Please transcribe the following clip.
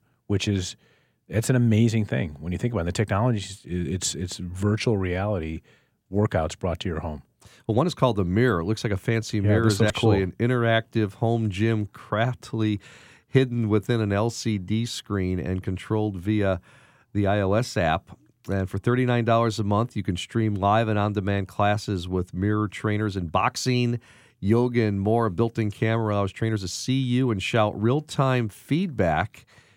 which is it's an amazing thing when you think about it. the technology. It's it's virtual reality workouts brought to your home. Well, one is called the Mirror. It looks like a fancy mirror. It's actually an interactive home gym craftily hidden within an LCD screen and controlled via the iOS app. And for $39 a month, you can stream live and on demand classes with mirror trainers in boxing, yoga, and more. built in camera allows trainers to see you and shout real time feedback.